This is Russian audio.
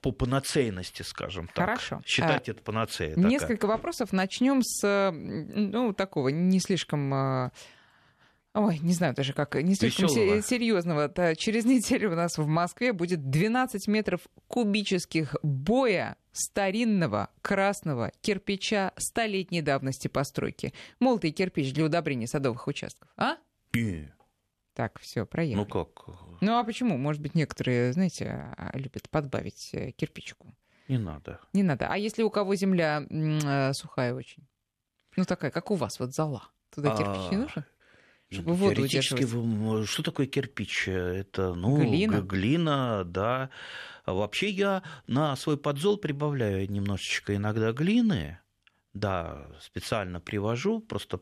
по панацейности, скажем так. Хорошо. Считать а, это панацеей. Несколько такая. вопросов. Начнем с, ну, такого, не слишком... А, ой, не знаю даже как, не слишком Веселого. серьезного. Да, через неделю у нас в Москве будет 12 метров кубических боя старинного красного кирпича столетней давности постройки. Молотый кирпич для удобрения садовых участков. А? И. Так, все, проехали. Ну как. Ну а почему? Может быть, некоторые, знаете, любят подбавить кирпичку. Не надо. Не надо. А если у кого земля сухая очень. Ну, такая, как у вас, вот зала, Туда кирпич а... не нужен? Чтобы ну, воду теоретически, что такое кирпич? Это, ну, глина. Г- глина, да. Вообще, я на свой подзол прибавляю немножечко иногда глины. Да, специально привожу. Просто